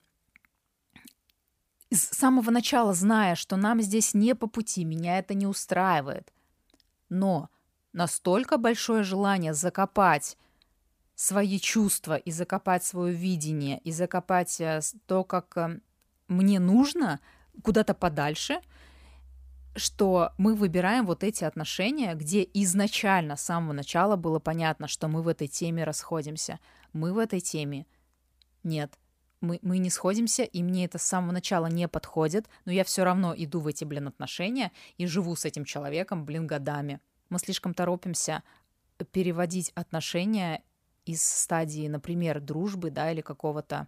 с самого начала, зная, что нам здесь не по пути, меня это не устраивает. Но настолько большое желание закопать свои чувства и закопать свое видение, и закопать то, как мне нужно, куда-то подальше, что мы выбираем вот эти отношения, где изначально, с самого начала было понятно, что мы в этой теме расходимся. Мы в этой теме. Нет, мы, мы не сходимся, и мне это с самого начала не подходит, но я все равно иду в эти, блин, отношения и живу с этим человеком, блин, годами. Мы слишком торопимся переводить отношения из стадии, например, дружбы, да, или какого-то